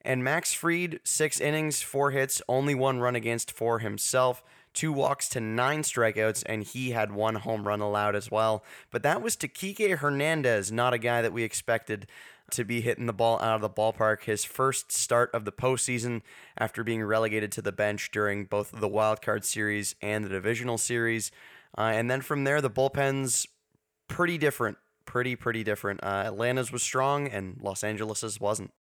And Max Fried, six innings, four hits, only one run against four himself. Two walks to nine strikeouts, and he had one home run allowed as well. But that was to Kike Hernandez, not a guy that we expected to be hitting the ball out of the ballpark. His first start of the postseason after being relegated to the bench during both the wildcard series and the divisional series. Uh, and then from there, the bullpens, pretty different. Pretty, pretty different. Uh, Atlanta's was strong, and Los Angeles's wasn't.